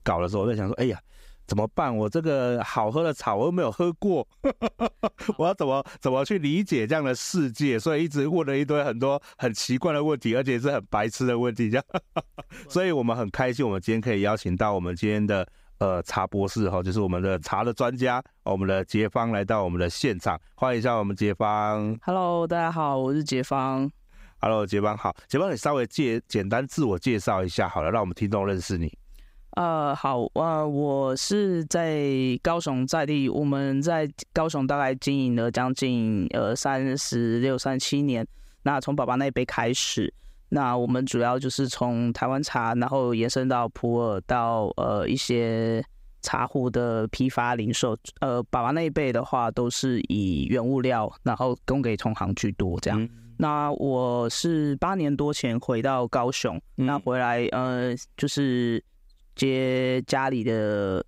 搞的时候，我在想说，哎呀，怎么办？我这个好喝的茶我又没有喝过，呵呵呵我要怎么怎么去理解这样的世界？所以一直问了一堆很多很奇怪的问题，而且是很白痴的问题，这样。呵呵所以我们很开心，我们今天可以邀请到我们今天的。呃，茶博士哈、哦，就是我们的茶的专家，哦、我们的杰方来到我们的现场，欢迎一下我们杰方。Hello，大家好，我是杰方。Hello，杰芳好。杰芳，你稍微介简单自我介绍一下好了，让我们听众认识你。呃，好，呃，我是在高雄在地，我们在高雄大概经营了将近呃三十六、三七年，那从爸爸那一辈开始。那我们主要就是从台湾茶，然后延伸到普洱，到呃一些茶户的批发、零售。呃，爸爸那一辈的话，都是以原物料，然后供给同行居多。这样、嗯，那我是八年多前回到高雄，嗯、那回来呃就是。接家里的